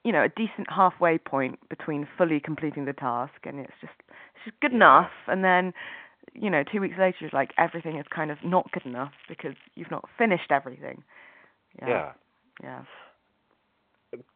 you know, a decent halfway point between fully completing the task and it's just it's just good yeah. enough. And then, you know, two weeks later, you're like everything is kind of not good enough because you've not finished everything. Yeah. Yeah. yeah. Uh,